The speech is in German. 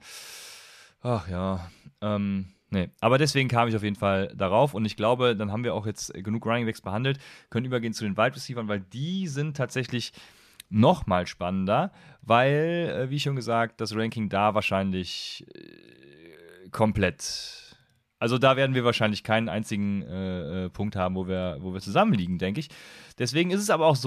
ach ja, ähm, nee. Aber deswegen kam ich auf jeden Fall darauf und ich glaube, dann haben wir auch jetzt genug Running backs behandelt, können übergehen zu den Wide Receivers, weil die sind tatsächlich nochmal spannender, weil, äh, wie schon gesagt, das Ranking da wahrscheinlich äh, komplett... Also, da werden wir wahrscheinlich keinen einzigen äh, Punkt haben, wo wir, wo wir zusammenliegen, denke ich. Deswegen ist es aber auch